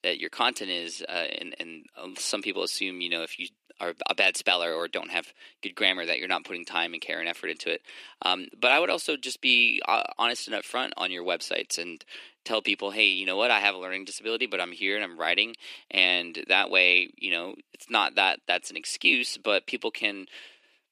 your content is. Uh, and, and some people assume, you know, if you are a bad speller or don't have good grammar, that you're not putting time and care and effort into it. Um, but I would also just be uh, honest and upfront on your websites and tell people, hey, you know what? I have a learning disability, but I'm here and I'm writing. And that way, you know, it's not that that's an excuse, but people can.